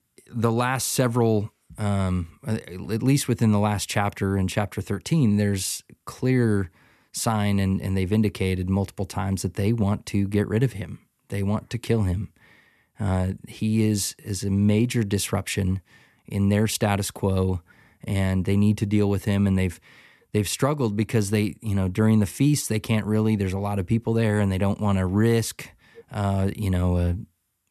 The last several, um, at least within the last chapter and chapter thirteen, there's clear sign and, and they've indicated multiple times that they want to get rid of him. They want to kill him. Uh, he is is a major disruption in their status quo, and they need to deal with him. And they've they've struggled because they you know during the feast they can't really there's a lot of people there and they don't want to risk uh, you know a